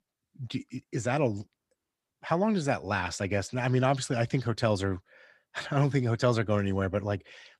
is that a? How long does that last? I guess. I mean, obviously, I think hotels are. I don't think hotels are going anywhere, but like,